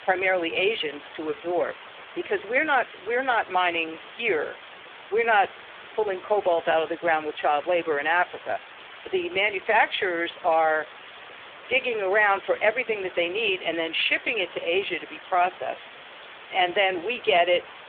primarily Asians to absorb because we're not we're not mining here we're not pulling cobalt out of the ground with child labor in africa the manufacturers are digging around for everything that they need and then shipping it to asia to be processed and then we get it